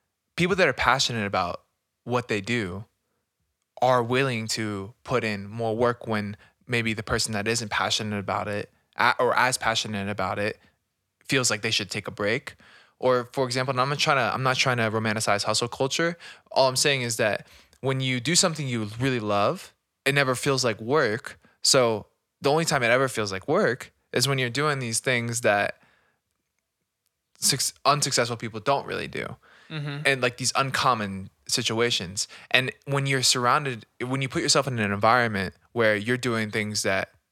people that are passionate about what they do are willing to put in more work when maybe the person that isn't passionate about it or as passionate about it feels like they should take a break or for example and I'm not trying to I'm not trying to romanticize hustle culture all I'm saying is that when you do something you really love it never feels like work so the only time it ever feels like work is when you're doing these things that unsuccessful people don't really do mm-hmm. and like these uncommon situations and when you're surrounded when you put yourself in an environment where you're doing things that